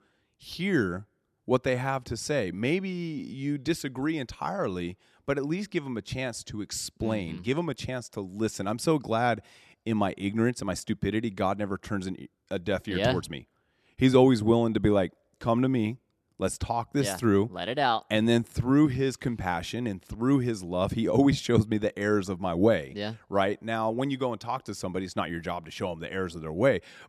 hear What they have to say. Maybe you disagree entirely, but at least give them a chance to explain. Mm -hmm. Give them a chance to listen. I'm so glad, in my ignorance and my stupidity, God never turns a deaf ear towards me. He's always willing to be like, "Come to me. Let's talk this through. Let it out." And then through His compassion and through His love, He always shows me the errors of my way. Yeah. Right now, when you go and talk to somebody, it's not your job to show them the errors of their way.